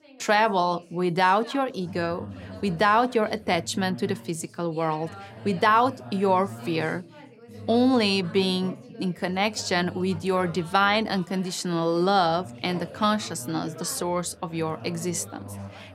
travel without your ego, without your attachment to the physical world, without your fear only being in connection with your divine unconditional love and the consciousness the source of your existence